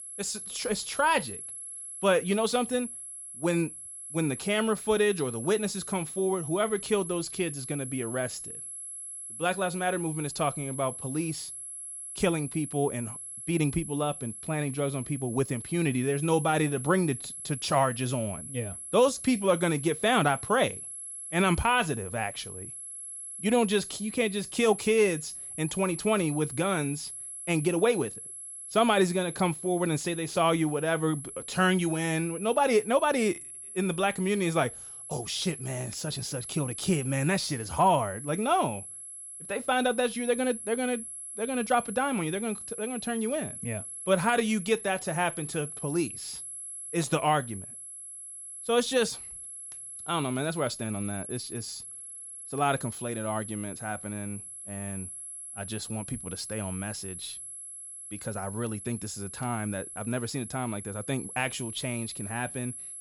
it's it's, tra- it's tragic, but you know something? When when the camera footage or the witnesses come forward, whoever killed those kids is going to be arrested black lives matter movement is talking about police killing people and beating people up and planting drugs on people with impunity there's nobody to bring the t- to charges on yeah those people are going to get found i pray and i'm positive actually you don't just you can't just kill kids in 2020 with guns and get away with it somebody's going to come forward and say they saw you whatever turn you in nobody nobody in the black community is like oh shit man such and such killed a kid man that shit is hard like no if they find out that's you, they're gonna, they're gonna, they're gonna drop a dime on you. They're gonna, they're gonna turn you in. Yeah. But how do you get that to happen to police? Is the argument. So it's just, I don't know, man. That's where I stand on that. It's just, it's, it's a lot of conflated arguments happening, and I just want people to stay on message. Because I really think this is a time that I've never seen a time like this. I think actual change can happen,